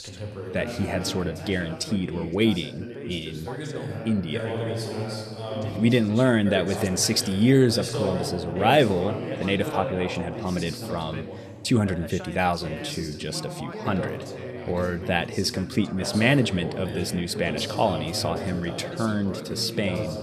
that he had sort of guaranteed were waiting in India. We didn't learn that within 60 years of Columbus's arrival, the native population had plummeted from 250,000 to just a few hundred. Or that his complete mismanagement of this new Spanish colony saw him returned to Spain